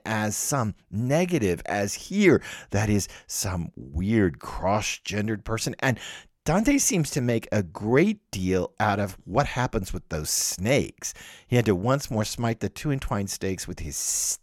as some negative, as here, that is some weird cross gendered person. And Dante seems to make a great deal out of what happens with those snakes. He had to once more smite the two entwined snakes with his